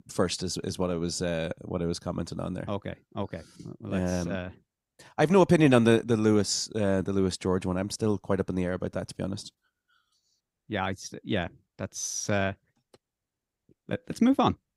first is, is what i was uh, what i was commenting on there okay okay well, um, uh, i've no opinion on the the lewis uh, the lewis george one. i'm still quite up in the air about that to be honest yeah yeah that's uh, let, let's move on